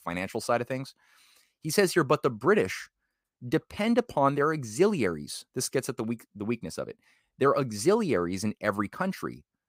financial side of things. He says here but the british depend upon their auxiliaries. This gets at the weak the weakness of it. Their auxiliaries in every country.